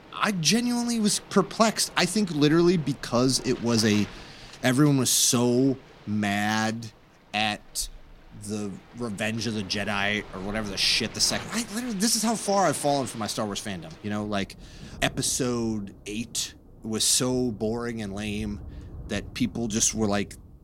I genuinely was perplexed. I think literally because it was a, everyone was so mad at the Revenge of the Jedi or whatever the shit. The second I literally, this is how far I've fallen from my Star Wars fandom. You know, like Episode Eight was so boring and lame that people just were like.